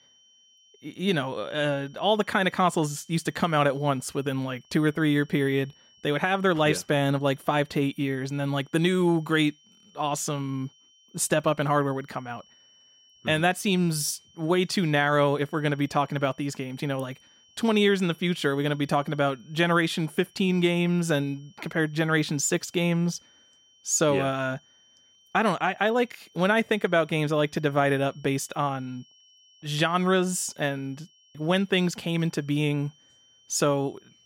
you know, uh, all the kind of consoles used to come out at once within like two or three year period. They would have their lifespan yeah. of like five to eight years, and then like the new great, awesome step up in hardware would come out. Hmm. And that seems way too narrow. If we're going to be talking about these games, you know, like twenty years in the future, we're going to be talking about generation fifteen games and compared to generation six games. So yeah. uh I don't I I like when I think about games I like to divide it up based on genres and when things came into being so